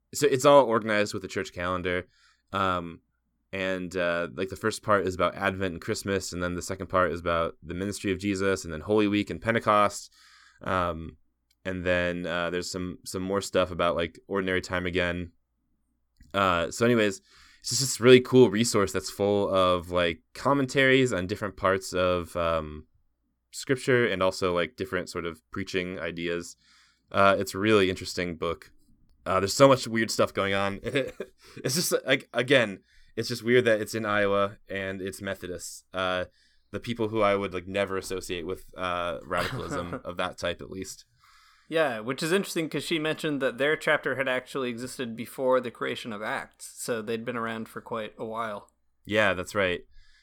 So it's all organized with the church calendar, um, and uh, like the first part is about Advent and Christmas, and then the second part is about the ministry of Jesus, and then Holy Week and Pentecost, um, and then uh, there's some some more stuff about like ordinary time again. Uh, so anyways it's just this really cool resource that's full of like commentaries on different parts of um scripture and also like different sort of preaching ideas uh it's a really interesting book uh there's so much weird stuff going on it's just like again it's just weird that it's in iowa and it's methodists uh the people who i would like never associate with uh radicalism of that type at least yeah, which is interesting because she mentioned that their chapter had actually existed before the creation of Acts, so they'd been around for quite a while. Yeah, that's right.